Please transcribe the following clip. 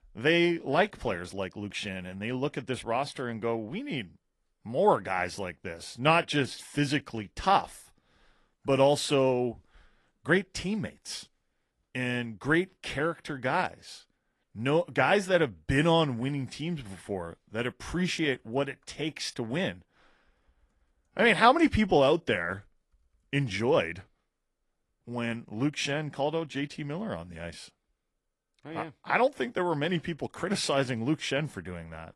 They like players like Luke Shin, and they look at this roster and go, "We need more guys like this—not just physically tough, but also great teammates and great character guys. No, guys that have been on winning teams before that appreciate what it takes to win." I mean, how many people out there enjoyed when Luke Shen called out J.T. Miller on the ice? Oh, yeah. I, I don't think there were many people criticizing Luke Shen for doing that.